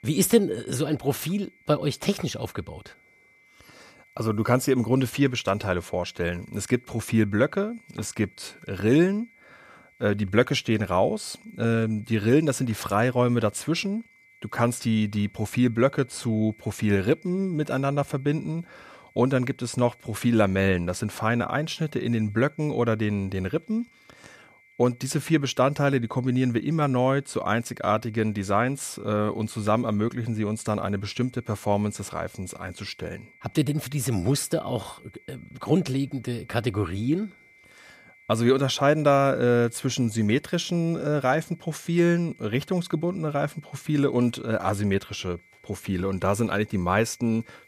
Wie ist denn äh, so ein Profil bei euch technisch aufgebaut? Also du kannst dir im Grunde vier Bestandteile vorstellen. Es gibt Profilblöcke, es gibt Rillen, die Blöcke stehen raus. Die Rillen, das sind die Freiräume dazwischen. Du kannst die, die Profilblöcke zu Profilrippen miteinander verbinden. Und dann gibt es noch Profillamellen. Das sind feine Einschnitte in den Blöcken oder den, den Rippen. Und diese vier Bestandteile, die kombinieren wir immer neu zu einzigartigen Designs und zusammen ermöglichen sie uns dann eine bestimmte Performance des Reifens einzustellen. Habt ihr denn für diese Muster auch grundlegende Kategorien? Also, wir unterscheiden da äh, zwischen symmetrischen äh, Reifenprofilen, richtungsgebundene Reifenprofile und äh, asymmetrische Profile. Und da sind eigentlich die meisten